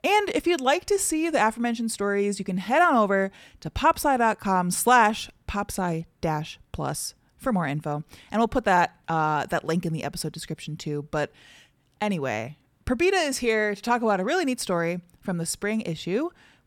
And if you'd like to see the aforementioned stories, you can head on over to Popsai.com slash dash plus for more info. And we'll put that uh, that link in the episode description too. But anyway, Prabita is here to talk about a really neat story from the spring issue,